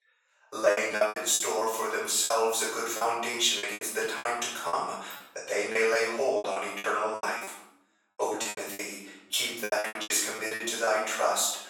laying up in store for themselves a good foundation against the time to come, that they may lay hold on eternal life. O Timothy, keep that which is committed to thy trust,